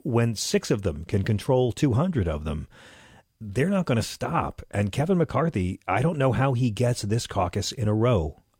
when six of them can control 200 of them, they're not going to stop. And Kevin McCarthy, I don't know how he gets this caucus in a row.